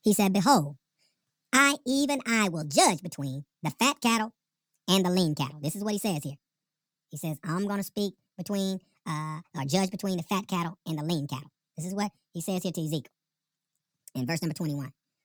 he said behold i even i will judge between the fat cattle and the lean cattle this is what he says here he says i'm going to speak between uh or judge between the fat cattle and the lean cattle this is what he says here to Ezekiel in verse number